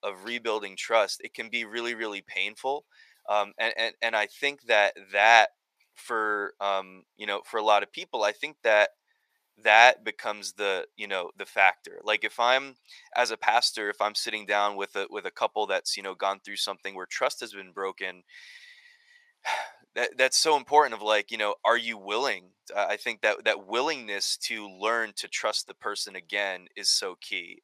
of rebuilding trust it can be really really painful um and and and I think that that for um you know for a lot of people I think that that becomes the you know the factor like if i'm as a pastor if i'm sitting down with a with a couple that's you know gone through something where trust has been broken that that's so important of like you know are you willing i think that that willingness to learn to trust the person again is so key